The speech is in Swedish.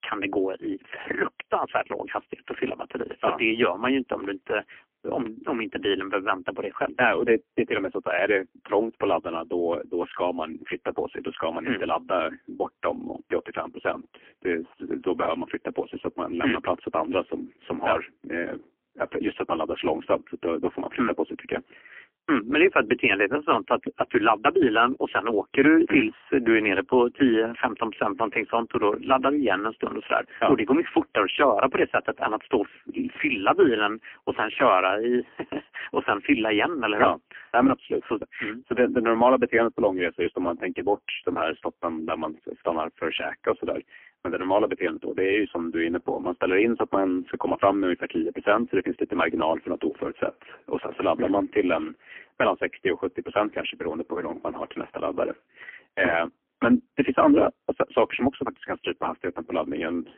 kan det gå i fruktansvärt låg hastighet att fylla batteriet. Så ja. det gör man ju inte om du inte om, om inte bilen behöver vänta på dig själv. Nej, det själv. och Det är till och med så att är det trångt på laddarna, då, då ska man flytta på sig. Då ska man inte mm. ladda bortom 80-85%. Då behöver man flytta på sig så att man lämnar plats mm. åt andra som, som har... Ja. Eh, just att man laddar så långsamt, Så då, då får man flytta mm. på sig tycker jag. Mm, men det är ju för att beteendet är sånt att, att du laddar bilen och sen åker du tills mm. du är nere på 10-15 procent och då laddar du igen en stund. Och sådär. Ja. och Det går mycket fortare att köra på det sättet än att stå f- fylla bilen och sen köra i, och sen fylla igen, eller hur? Ja. Nej, men absolut. Så, mm. så det, det normala beteendet på långresor, om man tänker bort de här stoppen där man stannar för att käka och sådär Men det normala beteendet då, det är ju som du är inne på. Man ställer in så att man ska komma fram med ungefär 10 procent så det finns lite marginal för något oförutsett. Sen så laddar mm. man till en mellan 60 och 70 procent kanske, beroende på hur långt man har till nästa laddare. Mm. Eh, men det finns andra s- saker som också faktiskt kan strypa hastigheten på laddningen.